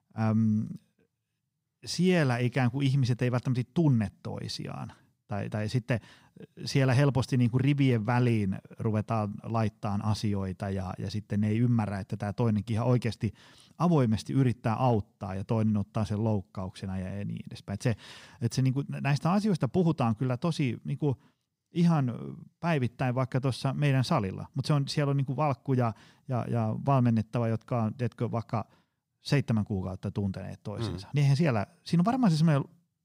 äm, siellä ikään kuin ihmiset eivät välttämättä tunne toisiaan. Tai, tai sitten siellä helposti niin rivien väliin ruvetaan laittaa asioita ja, ja sitten ne ei ymmärrä, että tämä toinenkin ihan oikeasti avoimesti yrittää auttaa ja toinen ottaa sen loukkauksena ja niin edespäin. Että se, että se niin kuin, näistä asioista puhutaan kyllä tosi... Niin kuin, Ihan päivittäin vaikka tuossa meidän salilla, mutta on siellä on niinku valkkuja ja, ja valmennettava, jotka on etkö vaikka seitsemän kuukautta tunteneet toisinsa. Mm. Niin siellä, siinä on varmaan se sellainen